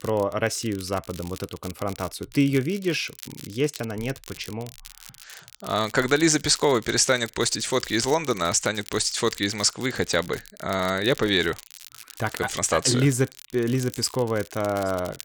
Россию с Западом вот эту конфронтацию. Ты ее видишь? Есть она нет? Почему? Когда Лиза Пескова перестанет постить фотки из Лондона, станет постить фотки из Москвы хотя бы, я поверю. Так в а конфронтацию. Лиза Лиза Пескова это,